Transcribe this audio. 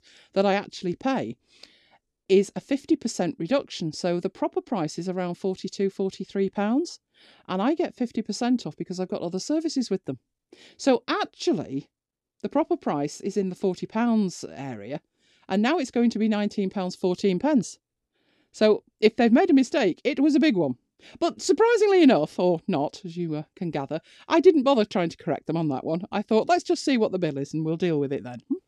that i actually pay is a 50% reduction so the proper price is around 42 43 pounds and i get 50% off because i've got other services with them so actually the proper price is in the forty pounds area and now it's going to be nineteen pounds fourteen pence so if they've made a mistake it was a big one but surprisingly enough or not as you can gather i didn't bother trying to correct them on that one i thought let's just see what the bill is and we'll deal with it then.